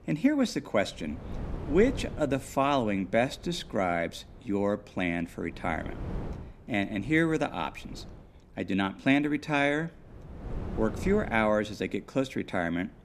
and here was the question, which of the following best describes your plan for retirement? And here were the options: I do not plan to retire, work fewer hours as I get close to retirement,